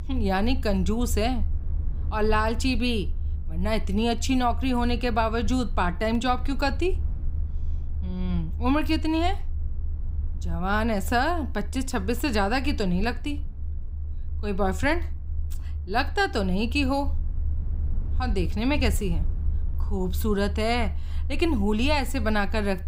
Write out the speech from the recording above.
यानी कंजूस है और लालची भी वरना इतनी अच्छी नौकरी होने के बावजूद पार्ट टाइम जॉब क्यों करती उम्र कितनी है जवान है सर पच्चीस छब्बीस से ज़्यादा की तो नहीं लगती कोई बॉयफ्रेंड लगता तो नहीं कि हो और देखने में कैसी है खूबसूरत है लेकिन होलिया ऐसे बना कर